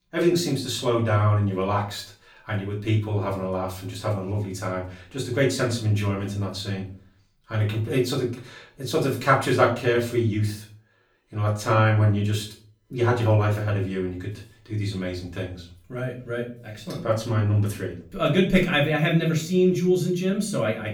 everything seems to slow down, and you're relaxed, and you're with people having a laugh and just having a lovely time. Just a great sense of enjoyment in that scene. And it, it sort of, it sort of captures that carefree youth, you know, that time when you just you had your whole life ahead of you and you could do these amazing things. Right. Right. Excellent. That's my number three. A good pick. I've, I have never seen Jewels and Jim, so I, I